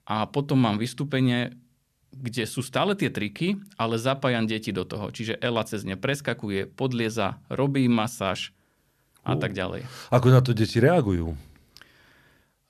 a potom mám vystúpenie, kde sú stále tie triky, ale zapájam deti do toho. Čiže Ela cez ne preskakuje, podlieza, robí masáž a tak ďalej. Ako na to deti reagujú?